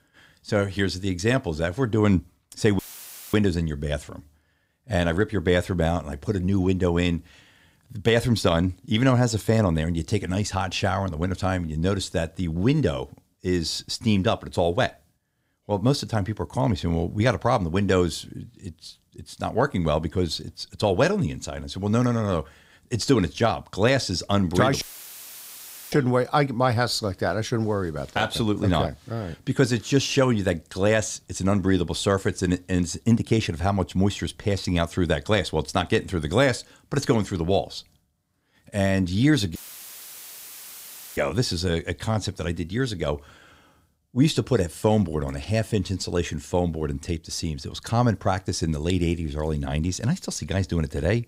So here's the examples that if we're doing, say, windows in your bathroom. And I rip your bathroom out and I put a new window in. The bathroom's done, even though it has a fan on there, and you take a nice hot shower in the wintertime, and you notice that the window is steamed up, and it's all wet. Well, most of the time people are calling me saying, Well, we got a problem. The windows, it's it's not working well because it's it's all wet on the inside. I said, Well, no, no, no, no. It's doing its job. Glass is unbreathable. So I shouldn't worry. I, my house is like that. I shouldn't worry about that. Absolutely okay. not. Okay. All right. Because it's just showing you that glass, it's an unbreathable surface, and, it, and it's an indication of how much moisture is passing out through that glass. Well, it's not getting through the glass, but it's going through the walls. And years ago, this is a, a concept that I did years ago. We used to put a foam board on a half inch insulation foam board and tape the seams. It was common practice in the late 80s, early 90s. And I still see guys doing it today.